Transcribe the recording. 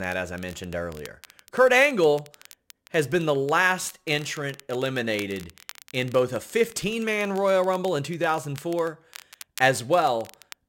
as I mentioned earlier. Kurt Angle has been the last entrant eliminated in both a 15-man Royal Rumble in 2004 as well